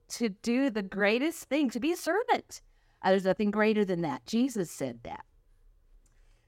to do the greatest thing to be a servant uh, there's nothing greater than that jesus said that